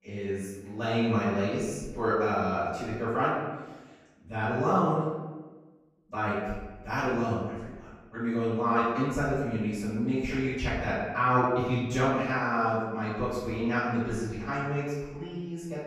is laying my lace for a two finger front that alone like that alone everyone we're going to be going live inside the community so make sure you check that out if you don't have my books wigging out and the business behind wigs please get